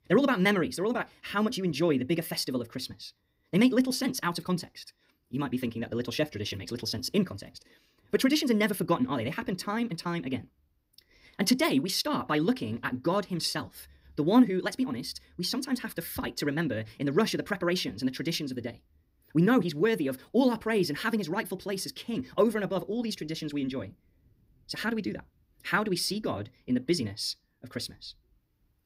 They're all about memories, they're all about how much you enjoy the bigger festival of Christmas. They make little sense out of context. You might be thinking that the little chef tradition makes little sense in context. But traditions are never forgotten, are they? They happen time and time again. And today we start by looking at God Himself, the one who, let's be honest, we sometimes have to fight to remember in the rush of the preparations and the traditions of the day. We know he's worthy of all our praise and having his rightful place as king over and above all these traditions we enjoy. So, how do we do that? How do we see God in the busyness of Christmas?